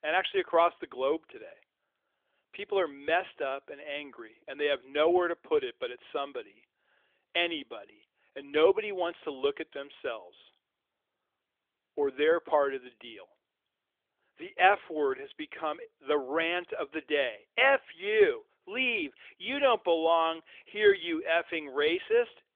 and actually across the globe today. People are messed up and angry, and they have nowhere to put it but at somebody, anybody, and nobody wants to look at themselves or their part of the deal. The F word has become the rant of the day. F you. Leave. You don't belong here, you effing racist.